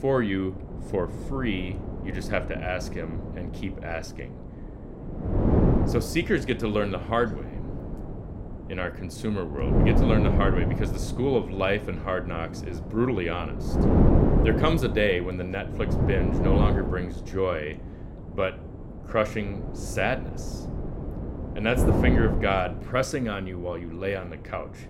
you for free. You just have to ask Him and keep asking. So, seekers get to learn the hard way in our consumer world. We get to learn the hard way because the school of life and hard knocks is brutally honest. There comes a day when the Netflix binge no longer brings joy, but crushing sadness. And that's the finger of God pressing on you while you lay on the couch.